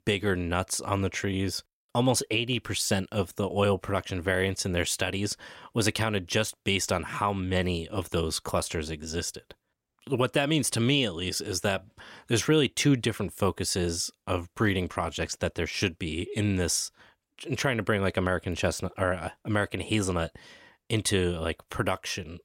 bigger nuts on the trees, Almost 80% of the oil production variance in their studies was accounted just based on how many of those clusters existed. What that means to me, at least, is that there's really two different focuses of breeding projects that there should be in this, in trying to bring like American chestnut or American hazelnut into like production